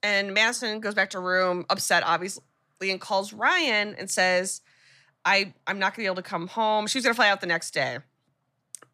And Madison goes back to the room, upset, obviously, and calls Ryan and says, I I'm not gonna be able to come home. She's gonna fly out the next day,